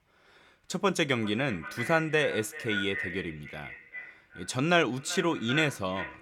첫 번째 경기는 두산 대 SK의 대결입니다. 예, 전날 우치로 인해서